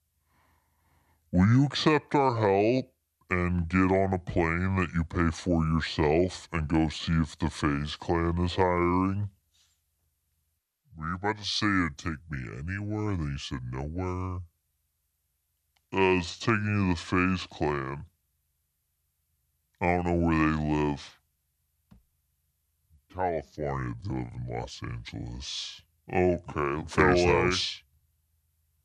Will you accept our help and get on a plane that you pay for yourself and go see if the FaZe Clan is hiring? Were you about to say it would take me anywhere? Then you said nowhere? Uh, it's taking you to the FaZe Clan. I don't know where they live. California. They live in Los Angeles. Okay. Faiz Faiz house. House.